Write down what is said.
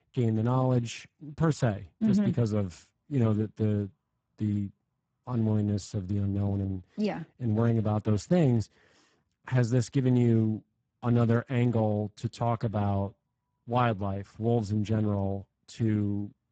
gain the knowledge per se, just mm-hmm. because of, you know, that the, the the unwillingness of the unknown and yeah. and worrying about those things has this given you another angle to talk about wildlife wolves in general to